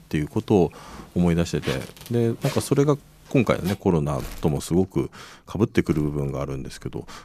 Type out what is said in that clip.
っていうことを思い出しててでなんかそれが今回の、ね、コロナともすごくかぶってくる部分があるんですけど